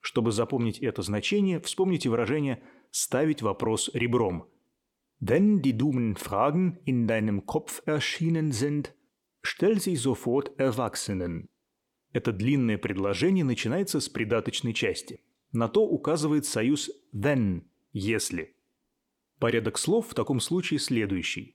Чтобы запомнить это значение, вспомните выражение «ставить вопрос ребром». «Denn die dummen Fragen in deinem Kopf erschienen sind, stell sie sofort Erwachsenen. Это длинное предложение начинается с придаточной части. На то указывает союз «wenn», – «если». Порядок слов в таком случае следующий.